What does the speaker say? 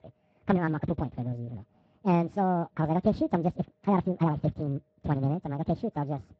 Coming around Makapu Point for those of you who know. And so I was like, okay, shoot, so I'm just if i got a few i got like 15 20 minutes i'm like okay shoots so i'll just